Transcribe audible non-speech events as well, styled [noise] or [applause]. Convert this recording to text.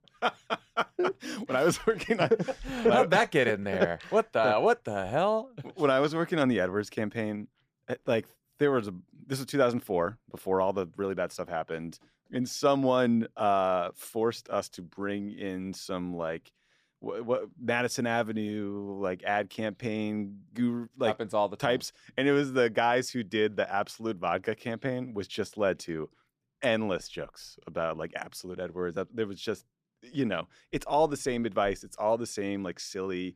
[laughs] when I was working on [laughs] how'd [laughs] that get in there what the what the hell when I was working on the Edwards campaign like there was a this was 2004 before all the really bad stuff happened and someone uh forced us to bring in some like what w- Madison Avenue like ad campaign guru like happens all the types, time. and it was the guys who did the absolute vodka campaign which just led to endless jokes about like absolute Edwards there was just you know, it's all the same advice. It's all the same, like silly.